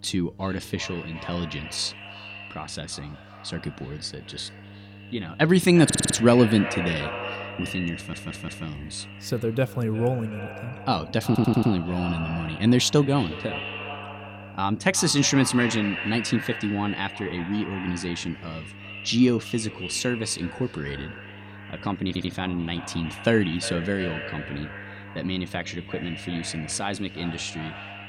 to artificial intelligence processing circuit boards that just, you know, everything that's relevant today within your phones. So they're definitely rolling in it then. Oh, definitely rolling in the money. And they're still going too. Um, Texas Instruments emerged in 1951 after a reorganization of Geophysical Service Incorporated, a company founded in 1930. So a very old company that manufactured equipment for use in the seismic industry